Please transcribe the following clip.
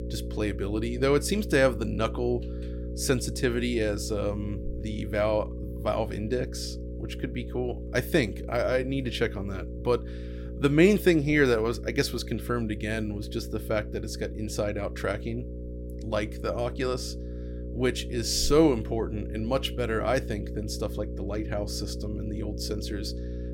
just playability. Though it seems to have the knuckle sensitivity as um, the Valve Valve Index, which could be cool. I think I-, I need to check on that. But the main thing here that was, I guess, was confirmed again was just the fact that it's got inside-out tracking, like the Oculus which is so important and much better i think than stuff like the lighthouse system and the old sensors